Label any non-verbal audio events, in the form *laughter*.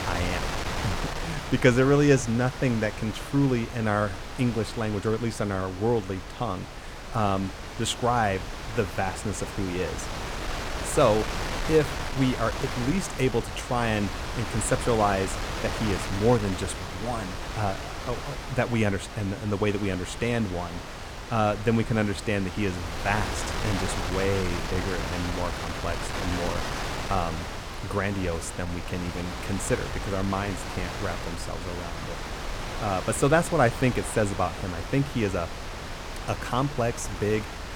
"I am," *laughs* because there really is nothing that can truly, in our English language or at least in our worldly tongue, um, describe the vastness of who he is. So. If we are at least able to try and, and conceptualize that he is more than just one, uh, oh, oh, that we understand in the way that we understand one, uh, then we can understand that he is vast and just way bigger and more complex and more um, grandiose than we can even consider because our minds can't wrap themselves around it. Uh, but so that's what I think it says about him. I think he is a a complex, big,